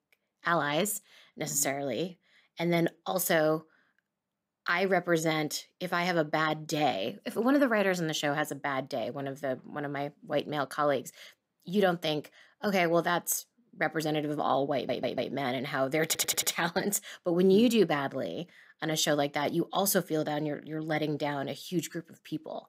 allies, necessarily. Mm-hmm. And then also, I represent if I have a bad day, if one of the writers on the show has a bad day, one of the one of my white male colleagues, you don't think, okay, well, that's representative of all white men and how their talents. But when you do badly on a show like that, you also feel down you're you're letting down a huge group of people.